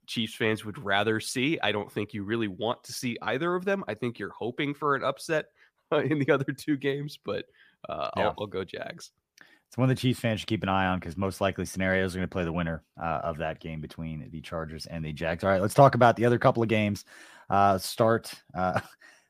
Chiefs fans would rather see. I don't think you really want to see either of them. I think you're hoping for an upset in the other two games, but uh, yeah. I'll, I'll go Jags. So one of the Chiefs fans should keep an eye on because most likely scenarios are going to play the winner uh, of that game between the Chargers and the Jets. All right, let's talk about the other couple of games. Uh, start uh,